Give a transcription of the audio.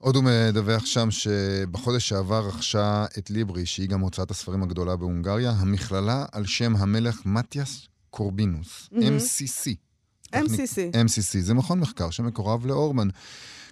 עוד הוא מדווח שם שבחודש שעבר רכשה את ליברי, שהיא גם הוצאת הספרים הגדולה בהונגריה, המכללה על שם המלך מתיאס קורבינוס, mm-hmm. MCC. אנחנו... MCC. MCC, זה מכון מחקר שמקורב לאורמן.